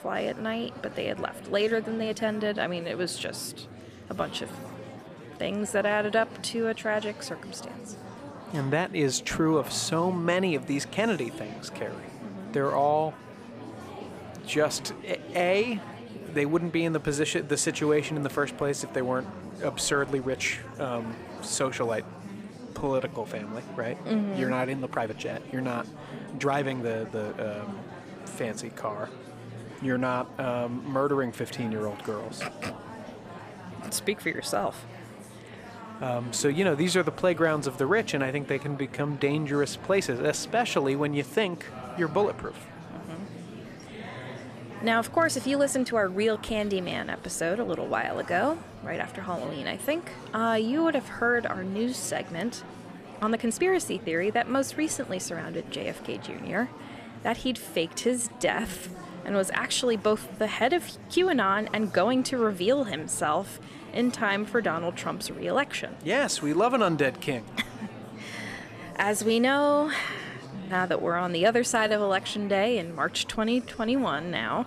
at night, but they had left later than they attended. i mean, it was just a bunch of things that added up to a tragic circumstance. and that is true of so many of these kennedy things, carrie. Mm-hmm. they're all just a. they wouldn't be in the position, the situation in the first place if they weren't absurdly rich um, socialite political family, right? Mm-hmm. you're not in the private jet. you're not driving the, the, um, fancy car you're not um, murdering 15 year old girls speak for yourself um, so you know these are the playgrounds of the rich and i think they can become dangerous places especially when you think you're bulletproof mm-hmm. now of course if you listened to our real candy man episode a little while ago right after halloween i think uh, you would have heard our news segment on the conspiracy theory that most recently surrounded jfk jr that he'd faked his death and was actually both the head of QAnon and going to reveal himself in time for Donald Trump's re-election. Yes, we love an undead king. As we know, now that we're on the other side of election day in March 2021 now,